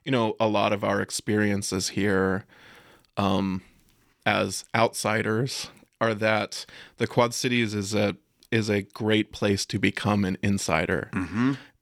you know, a lot of our experiences here, um, as outsiders, are that the Quad Cities is a is a great place to become an insider, mm-hmm.